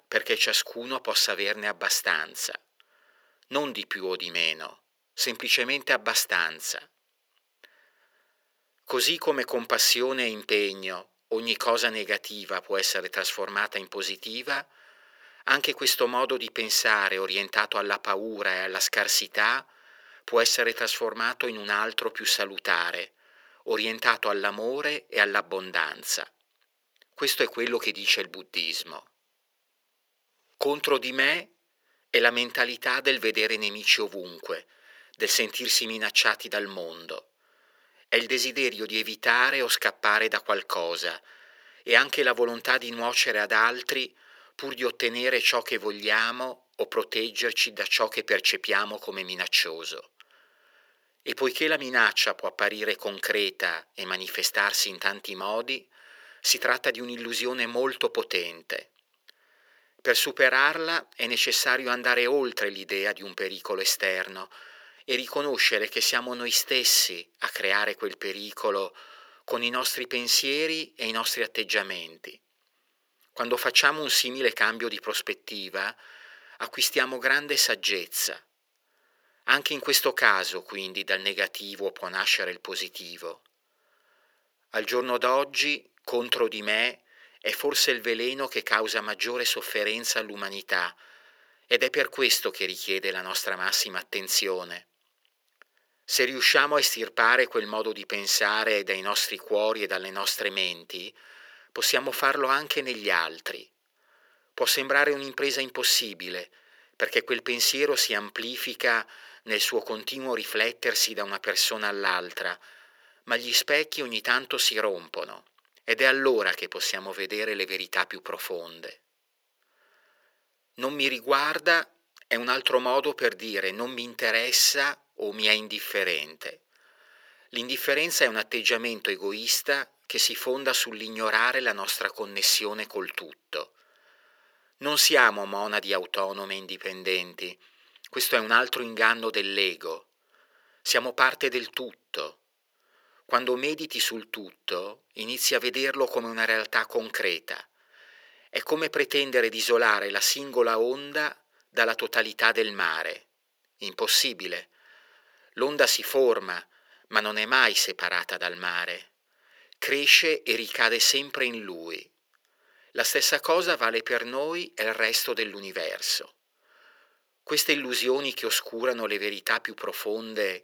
perché ciascuno possa averne abbastanza, non di più o di meno, semplicemente abbastanza. Così come compassione e impegno, ogni cosa negativa può essere trasformata in positiva, anche questo modo di pensare orientato alla paura e alla scarsità può essere trasformato in un altro più salutare, orientato all'amore e all'abbondanza. Questo è quello che dice il buddismo. Contro di me è la mentalità del vedere nemici ovunque, del sentirsi minacciati dal mondo, è il desiderio di evitare o scappare da qualcosa e anche la volontà di nuocere ad altri pur di ottenere ciò che vogliamo o proteggerci da ciò che percepiamo come minaccioso. E poiché la minaccia può apparire concreta e manifestarsi in tanti modi, si tratta di un'illusione molto potente. Per superarla è necessario andare oltre l'idea di un pericolo esterno e riconoscere che siamo noi stessi a creare quel pericolo con i nostri pensieri e i nostri atteggiamenti. Quando facciamo un simile cambio di prospettiva, acquistiamo grande saggezza. Anche in questo caso, quindi, dal negativo può nascere il positivo. Al giorno d'oggi... Contro di me è forse il veleno che causa maggiore sofferenza all'umanità ed è per questo che richiede la nostra massima attenzione. Se riusciamo a estirpare quel modo di pensare dai nostri cuori e dalle nostre menti, possiamo farlo anche negli altri. Può sembrare un'impresa impossibile perché quel pensiero si amplifica nel suo continuo riflettersi da una persona all'altra, ma gli specchi ogni tanto si rompono. Ed è allora che possiamo vedere le verità più profonde. Non mi riguarda è un altro modo per dire non mi interessa o mi è indifferente. L'indifferenza è un atteggiamento egoista che si fonda sull'ignorare la nostra connessione col tutto. Non siamo monadi autonome e indipendenti, questo è un altro inganno dell'ego. Siamo parte del tutto. Quando mediti sul tutto, inizi a vederlo come una realtà concreta. È come pretendere di isolare la singola onda dalla totalità del mare. Impossibile. L'onda si forma, ma non è mai separata dal mare. Cresce e ricade sempre in lui. La stessa cosa vale per noi e il resto dell'universo. Queste illusioni che oscurano le verità più profonde